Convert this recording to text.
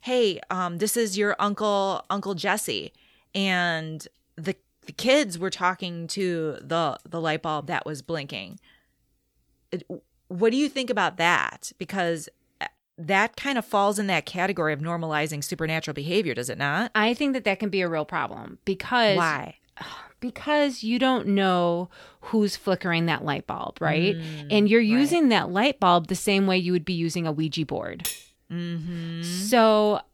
hey, um, this is your uncle, Uncle Jesse. And the, the kids were talking to the, the light bulb that was blinking. It, what do you think about that? Because that kind of falls in that category of normalizing supernatural behavior, does it not? I think that that can be a real problem because. Why? Because you don't know who's flickering that light bulb, right? Mm, and you're using right. that light bulb the same way you would be using a Ouija board. Mm-hmm. So